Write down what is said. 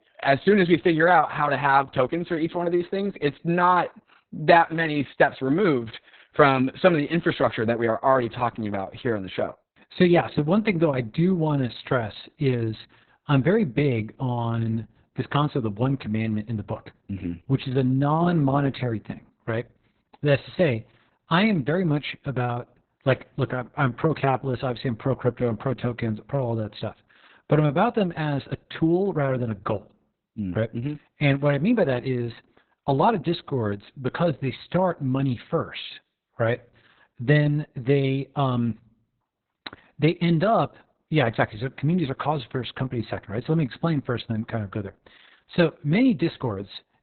as soon as we figure out how to have tokens for each one of these things, it's not that many steps removed from some of the infrastructure that we are already talking about here on the show. So, yeah. So, one thing though, I do want to stress is I'm very big on this concept of the one commandment in the book, mm-hmm. which is a non monetary thing, right? That's to say, I am very much about, like, look, I'm, I'm pro capitalist. Obviously, I'm pro crypto, I'm pro tokens, pro all that stuff, but I'm about them as a tool rather than a goal, mm-hmm. right? Mm-hmm. And what I mean by that is a lot of discords, because they start money first, right? Then they, um, they end up, yeah, exactly. So communities are cause first, company second, right? So let me explain first and then kind of go there. So many discords,